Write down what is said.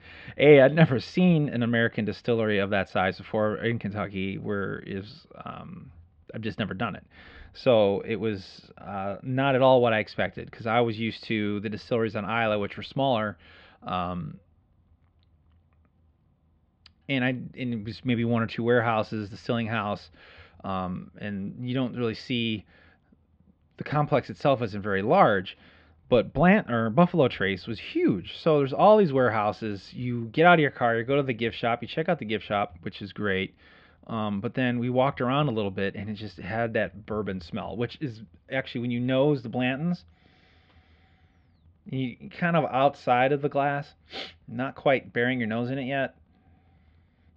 a, would never seen an American distillery of that size before in Kentucky. Where is um, I've just never done it, so it was uh, not at all what I expected because I was used to the distilleries on Isla, which were smaller, um, and I and it was maybe one or two warehouses, the distilling house, um, and you don't really see the complex itself isn't very large. But Blant or Buffalo Trace was huge, so there's all these warehouses. You get out of your car, you go to the gift shop, you check out the gift shop, which is great. Um, but then we walked around a little bit, and it just had that bourbon smell, which is actually when you nose the Blantons, you kind of outside of the glass, not quite burying your nose in it yet,